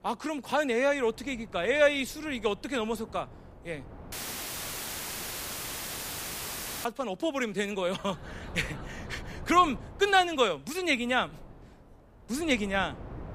아, 그럼 과연 AI를 어떻게 이길까? AI 수를 이게 어떻게 넘어설까? 예. 바스판 엎어버리면 되는 거예요. 그럼 끝나는 거예요. 무슨 얘기냐? 무슨 얘기냐?